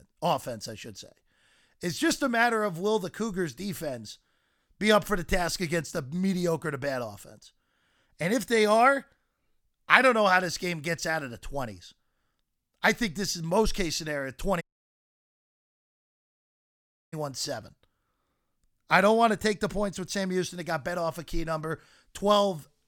offense I should say. It's just a matter of will the Cougars' defense be up for the task against a mediocre to bad offense. And if they are, I don't know how this game gets out of the 20s. I think this is most case scenario, 21-7. I don't want to take the points with Sam Houston. They got bet off a key number, 12.